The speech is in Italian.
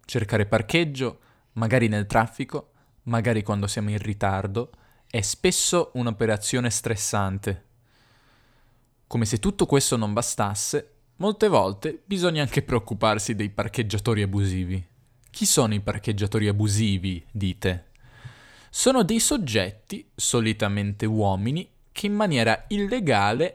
Cercare parcheggio, magari nel traffico, magari quando siamo in ritardo, è spesso un'operazione stressante. Come se tutto questo non bastasse, molte volte bisogna anche preoccuparsi dei parcheggiatori abusivi. Chi sono i parcheggiatori abusivi, dite? Sono dei soggetti, solitamente uomini, che in maniera illegale